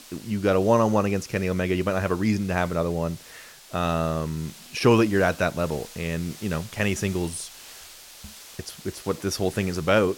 you got a one-on-one against kenny omega you might not have a reason to have another one um, show that you're at that level and you know kenny singles it's it's what this whole thing is about